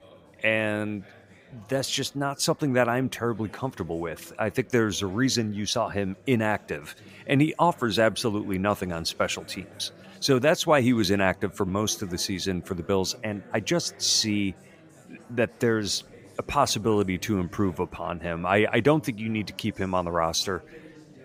And, that's just not something that I'm terribly comfortable with. I think there's a reason you saw him inactive. And he offers absolutely nothing on special teams. So that's why he was inactive for most of the season for the Bills. And I just see that there's a possibility to improve upon him. I, I don't think you need to keep him on the roster.